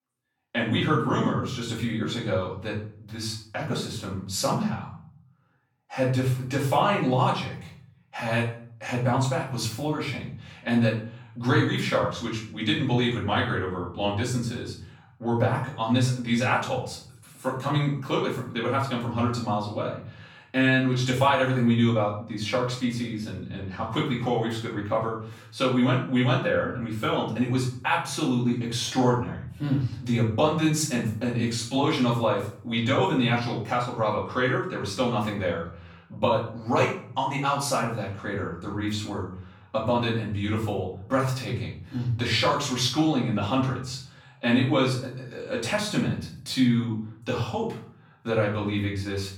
And we heard rumors just a few years ago that this ecosystem somehow had def- defying logic had had bounced back was flourishing and that grey reef sharks which we didn't believe would migrate over long distances were back on this these atolls coming clearly from they would have to come from hundreds of miles away and which defied everything we knew about these shark species and and how quickly coral reefs could recover so we went we went there and we filmed and it was absolutely extraordinary hmm. the abundance and an explosion of life we dove in the actual castle bravo crater there was still nothing there but right on the outside of that crater the reefs were abundant and beautiful breathtaking mm. the sharks were schooling in the hundreds and it was a, a testament to the hope that i believe exists